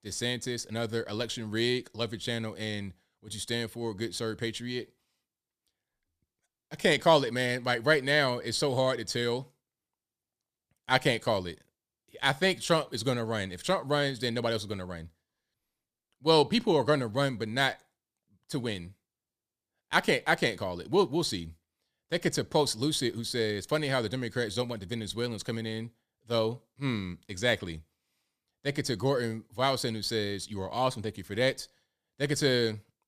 DeSantis, another election rig, love your channel and what you stand for, Good sir, Patriot. I can't call it, man. Like right now, it's so hard to tell. I can't call it. I think Trump is gonna run. If Trump runs, then nobody else is gonna run. Well, people are gonna run, but not to win. I can't I can't call it. We'll we'll see. Thank you to Post Lucid who says, "It's funny how the Democrats don't want the Venezuelans coming in, though." Hmm. Exactly. Thank you to Gordon wilson who says, "You are awesome." Thank you for that. Thank you to